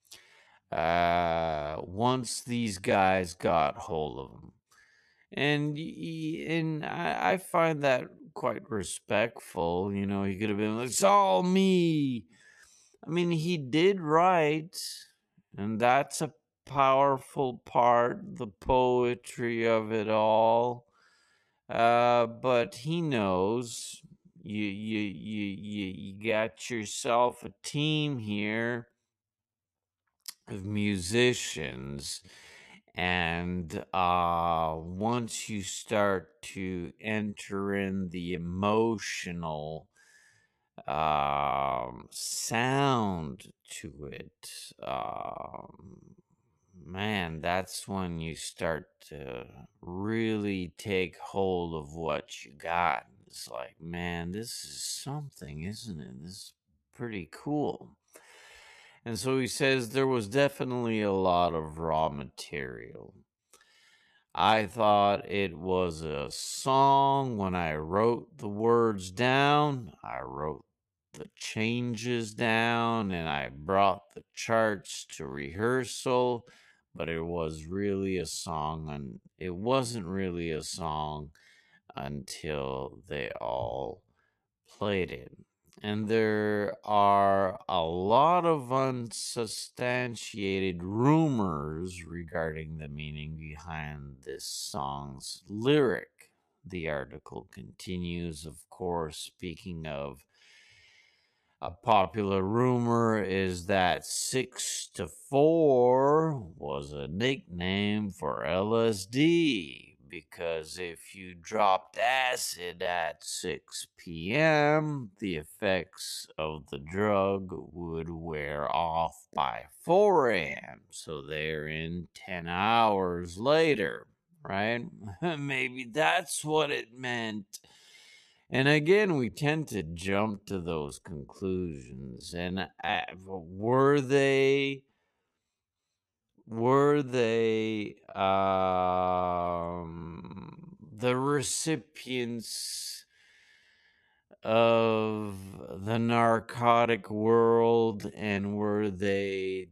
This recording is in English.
Uh, once these guys got hold of them. And, he, and I find that quite respectful. You know, he could have been like, it's all me. I mean, he did write, and that's a powerful part, the poetry of it all. Uh, but he knows you you you you got yourself a team here of musicians. And uh, once you start to enter in the emotional uh, sound to it, um, man, that's when you start to really take hold of what you got. It's like, man, this is something, isn't it? This. Is pretty cool and so he says there was definitely a lot of raw material i thought it was a song when i wrote the words down i wrote the changes down and i brought the charts to rehearsal but it was really a song and it wasn't really a song until they all played it. and there are a lot of unsubstantiated rumors regarding the meaning behind this song's lyric the article continues of course speaking of. A popular rumor is that 6 to 4 was a nickname for LSD because if you dropped acid at 6 p.m., the effects of the drug would wear off by 4 a.m., so they're in 10 hours later, right? Maybe that's what it meant. And again, we tend to jump to those conclusions. And were they were they um, the recipients of the narcotic world and were they